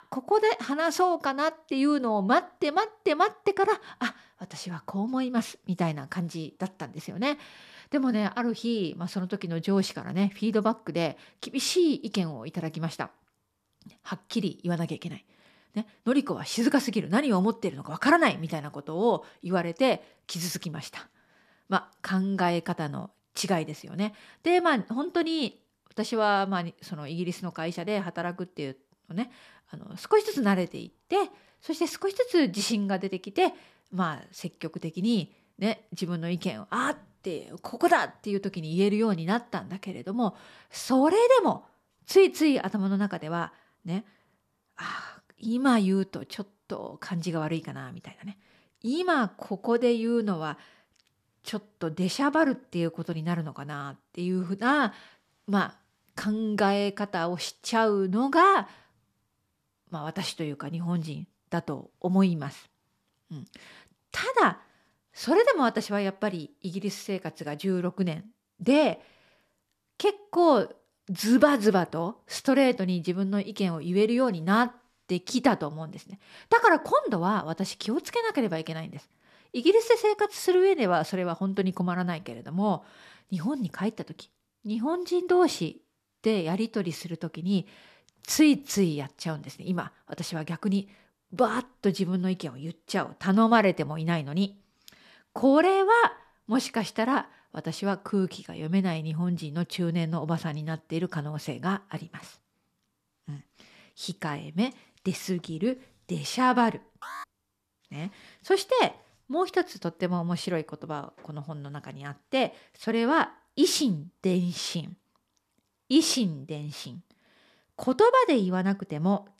ここで話そうかなっていうのを待って待って待ってから、あ、私はこう思いますみたいな感じだったんですよね。でもね、ある日、まあ、その時の上司からね、フィードバックで厳しい意見をいただきました。はっきり言わなきゃいけない。ね、のりこは静かすぎる。何を思っているのかわからないみたいなことを言われて傷つきました。まあ、考え方の違いですよね。で、まあ、本当に、私はまあそのイギリスの会社で働くっていうのねあの少しずつ慣れていってそして少しずつ自信が出てきて、まあ、積極的に、ね、自分の意見をあっってここだっていう時に言えるようになったんだけれどもそれでもついつい頭の中ではねあ今言うとちょっと感じが悪いかなみたいなね今ここで言うのはちょっとでしゃばるっていうことになるのかなっていうふうなまあ考え方をしちゃうのが、まあ私というか日本人だと思います。うん、ただ、それでも私はやっぱりイギリス生活が16年で、結構ズバズバとストレートに自分の意見を言えるようになってきたと思うんですね。だから今度は私気をつけなければいけないんです。イギリスで生活する上ではそれは本当に困らないけれども、日本に帰った時、日本人同士、ややり取りすする時につついついやっちゃうんですね今私は逆にバーッと自分の意見を言っちゃう頼まれてもいないのにこれはもしかしたら私は空気が読めない日本人の中年のおばさんになっている可能性があります、うん、控えめ出すぎる出しゃばる、ね、そしてもう一つとっても面白い言葉はこの本の中にあってそれは維新伝信心心。伝言葉で言わなくても